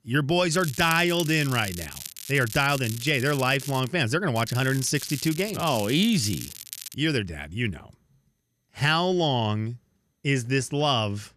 your boys are dialed in right now they are dialed in jay they're lifelong fans they're going to watch 162 games oh easy you're their dad you know how long is this love